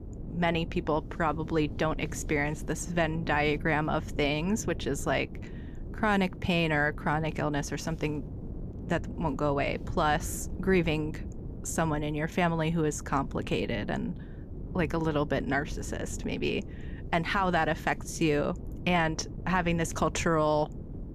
many people probably don't experience this venn diagram of things which is like chronic pain or chronic illness or something that won't go away plus grieving someone in your family who is complicated and like a little bit narcissist maybe and how that affects you and having this cultural